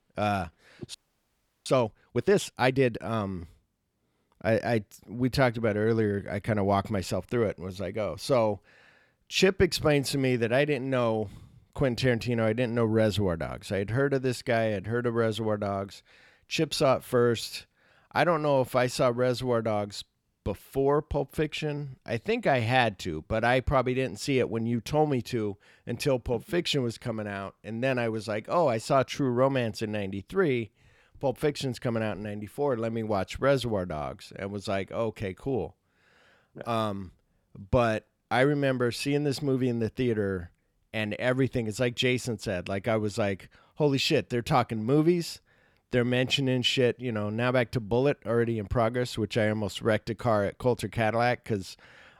uh so with this i did um I, I, we talked about earlier. I kind of walked myself through it and was like, oh, so Chip explained to me that I didn't know Quentin Tarantino. I didn't know Reservoir Dogs. I had heard of this guy, I'd heard of Reservoir Dogs. Chip saw it first. I don't know if I saw Reservoir Dogs before Pulp Fiction. I think I had to, but I probably didn't see it when you told me to until Pulp Fiction was coming out. And then I was like, oh, I saw True Romance in '93. Pulp Fiction's coming out in '94. Let me watch Reservoir Dogs. And was like, okay, cool. Yeah. Um, but I remember seeing this movie in the theater, and everything. It's like Jason said, like I was like, holy shit, they're talking movies, they're mentioning shit, you know. Now back to Bullet already in progress, which I almost wrecked a car at Coulter Cadillac because